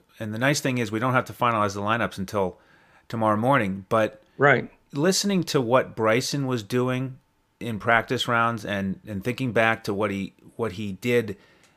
And the nice thing is we don't have to finalize the lineups until tomorrow morning. But right, listening to what Bryson was doing in practice rounds and and thinking back to what he what he did